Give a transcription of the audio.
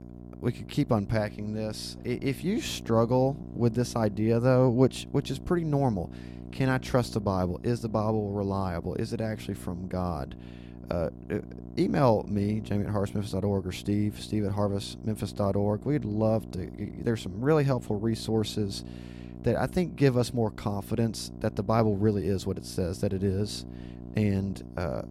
we could keep unpacking this if you struggle with this idea though which which is pretty normal can i trust the bible is the bible reliable is it actually from god uh, email me jamie at org or steve steve at harvestmemphis.org we'd love to there's some really helpful resources that i think give us more confidence that the bible really is what it says that it is and uh,